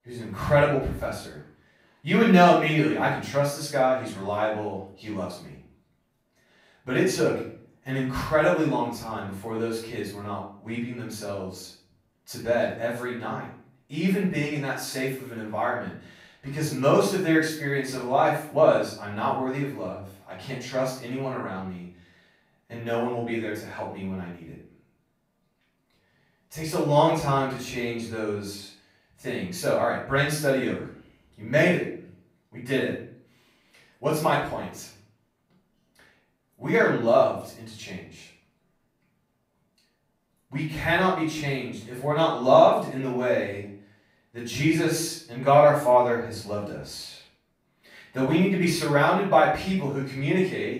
he was an incredible professor. You would know immediately, I can trust this guy, he's reliable, he loves me. But it took an incredibly long time before those kids were not weeping themselves to bed every night, even being in that safe of an environment, because most of their experience of life was I'm not worthy of love, I can't trust anyone around me, and no one will be there to help me when I need it. It takes a long time to change those things. So, all right, brain study over. You made it. We did it. What's my point? We are loved into change. We cannot be changed if we're not loved in the way that Jesus and God our Father has loved us. That we need to be surrounded by people who communicate